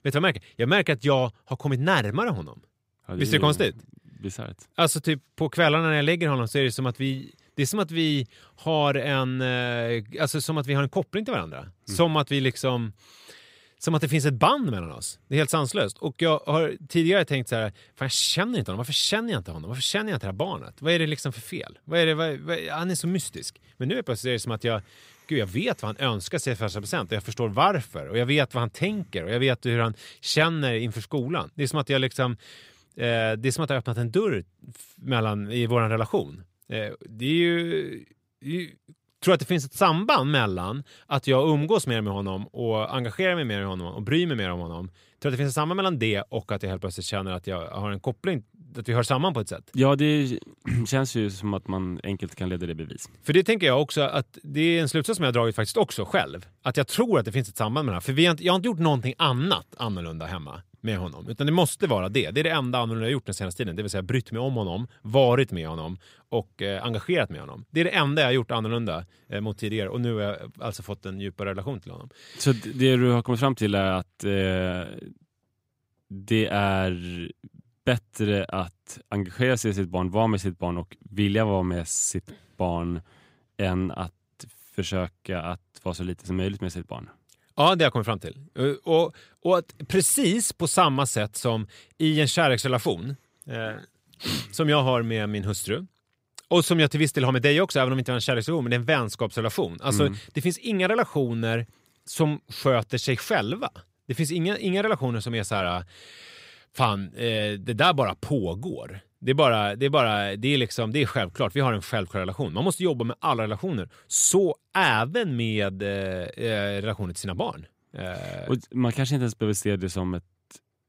Jag märker? jag märker att jag har kommit närmare honom. Ja, Visst är det konstigt? Bizarrt. Alltså typ på kvällarna när jag lägger honom så är det som att vi, det är som att vi har en alltså, som att vi har en koppling till varandra. Mm. Som att vi liksom... Som att det finns ett band mellan oss. Det är helt sanslöst. Och jag har tidigare tänkt så här, jag känner inte honom. varför känner jag inte honom? Varför känner jag inte det här barnet? Vad är det liksom för fel? Vad är det, vad, vad, han är så mystisk. Men nu är det som att jag Gud, jag vet vad han önskar sig för första och jag förstår varför. Och Jag vet vad han tänker och jag vet hur han känner inför skolan. Det är som att jag liksom, eh, det har öppnat en dörr mellan, i vår relation. Eh, det är ju... Det är ju... Tror att det finns ett samband mellan att jag umgås mer med honom och engagerar mig mer i honom och bryr mig mer om honom? Tror att det finns ett samband mellan det och att jag helt plötsligt känner att jag har en koppling, att vi hör samman på ett sätt? Ja, det känns ju som att man enkelt kan leda det bevis. För det tänker jag också, att det är en slutsats som jag har dragit faktiskt också själv. Att jag tror att det finns ett samband med det här. För vi har inte, jag har inte gjort någonting annat annorlunda hemma med honom. Utan det måste vara det. Det är det enda annorlunda jag har gjort den senaste tiden. Det vill säga brytt mig om honom, varit med honom och eh, engagerat med honom. Det är det enda jag har gjort annorlunda eh, mot tidigare. Och nu har jag alltså fått en djupare relation till honom. Så det du har kommit fram till är att eh, det är bättre att engagera sig i sitt barn, vara med sitt barn och vilja vara med sitt barn än att försöka att vara så lite som möjligt med sitt barn? Ja, det har jag kommit fram till. Och, och att precis på samma sätt som i en kärleksrelation, mm. som jag har med min hustru, och som jag till viss del har med dig också, även om det inte är en kärleksrelation, men det är en vänskapsrelation. Alltså, mm. Det finns inga relationer som sköter sig själva. Det finns inga, inga relationer som är såhär, fan, det där bara pågår. Det är, bara, det är bara, det är liksom, det är självklart. Vi har en självklar relation. Man måste jobba med alla relationer. Så även med eh, relationer till sina barn. Eh. Och man kanske inte ens behöver se det som ett